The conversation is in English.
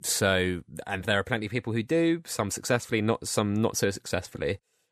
so, and there are plenty of people who do, some successfully, not some not so successfully.